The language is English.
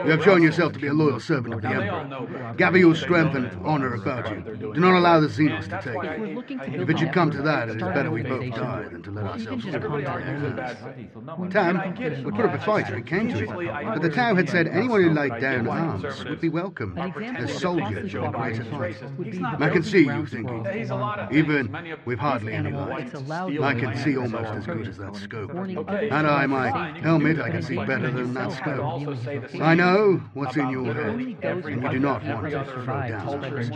You have shown yourself to be a loyal servant of the Emperor. Gather your strength and honor about you. Do not allow the Xenos to take you if it should come to that, it is better we both die than to let ourselves fall into their hands." tam would put up a fight if it came to it, but the tao had said anyone who laid down arms would be welcomed as soldiers in a greater fight. "i can see you thinking, even with hardly any light. i can see almost as good as that scope. had i my helmet i could see better than that scope. i know what's in your head, and you do not want to throw down arms.